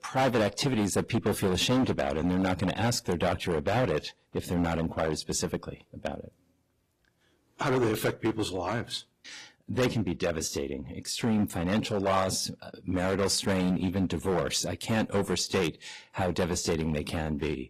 private activities that people feel ashamed about and they're not going to ask their doctor about it if they're not inquired specifically about it. How do they affect people's lives? They can be devastating. Extreme financial loss, marital strain, even divorce. I can't overstate how devastating they can be.